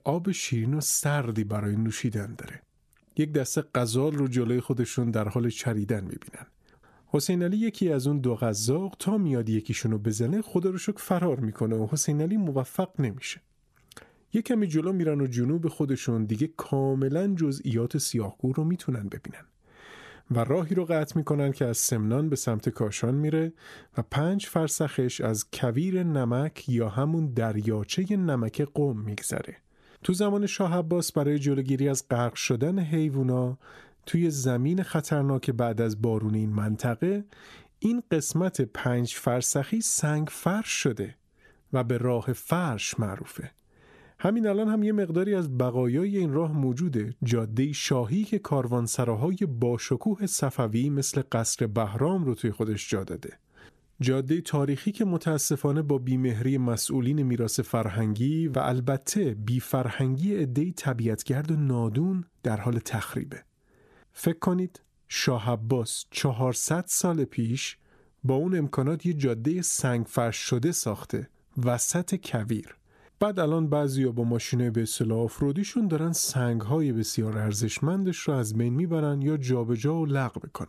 آب شیرین و سردی برای نوشیدن داره یک دسته قزال رو جلوی خودشون در حال چریدن میبینن حسین علی یکی از اون دو غذاق تا میاد یکیشون رو بزنه خدا رو شک فرار میکنه و حسین علی موفق نمیشه یه کمی جلو میرن و جنوب خودشون دیگه کاملا جزئیات سیاهگور رو میتونن ببینن و راهی رو قطع میکنن که از سمنان به سمت کاشان میره و پنج فرسخش از کویر نمک یا همون دریاچه نمک قوم میگذره تو زمان شاه عباس برای جلوگیری از غرق شدن حیوانات توی زمین خطرناک بعد از بارون این منطقه این قسمت پنج فرسخی سنگ فرش شده و به راه فرش معروفه همین الان هم یه مقداری از بقایای این راه موجوده جاده شاهی که کاروانسراهای باشکوه صفوی مثل قصر بهرام رو توی خودش جا داده جاده تاریخی که متاسفانه با بیمهری مسئولین میراث فرهنگی و البته بیفرهنگی عدهای طبیعتگرد و نادون در حال تخریبه فکر کنید شاه عباس 400 سال پیش با اون امکانات یه جاده سنگ فرش شده ساخته وسط کویر بعد الان بعضی ها با ماشینه به سلاح آفرودیشون دارن سنگ های بسیار ارزشمندش رو از بین میبرن یا جابجا جا و لغ